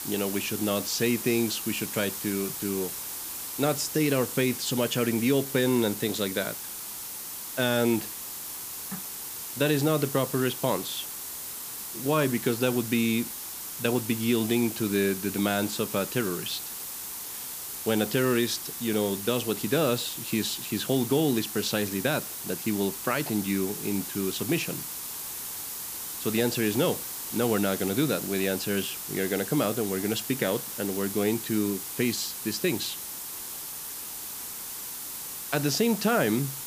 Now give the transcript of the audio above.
you know, we should not say things. we should try to, to, not state our faith so much out in the open and things like that, and that is not the proper response. Why? Because that would be that would be yielding to the the demands of a terrorist. When a terrorist, you know, does what he does, his his whole goal is precisely that: that he will frighten you into submission. So the answer is no, no, we're not going to do that. Well, the answer is we are going to come out and we're going to speak out and we're going to face these things. At the same time,